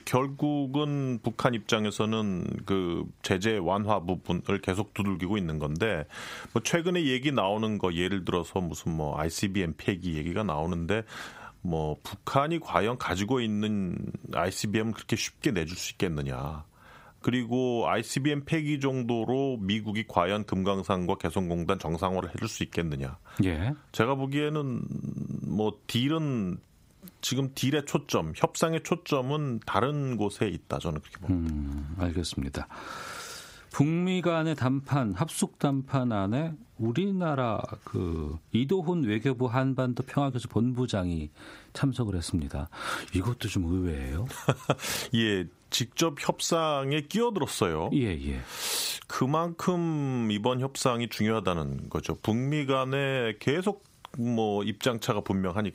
결국은 북한 입장에서는 그 제재 완화 부분을 계속 두들기고 있는 건데 뭐 최근에 얘기 나오는 거 예를 들어서 무슨 뭐 ICBM 폐기 얘기가 나오는데 뭐 북한이 과연 가지고 있는 ICBM 그렇게 쉽게 내줄 수 있겠느냐 그리고 ICBM 폐기 정도로 미국이 과연 금강산과 개성공단 정상화를 해줄 수 있겠느냐. 예. 제가 보기에는 뭐 딜은 지금 딜의 초점, 협상의 초점은 다른 곳에 있다. 저는 그렇게 봅니다. 음, 알겠습니다. 북미 간의 단판 합숙 단판 안에 우리나라 그 이도훈 외교부 한반도 평화교섭 본부장이 참석을 했습니다. 이것도 좀 의외예요. 예, 직접 협상에 끼어들었어요. 예, 예. 그만큼 이번 협상이 중요하다는 거죠 북미 간에 계속 뭐 입장차가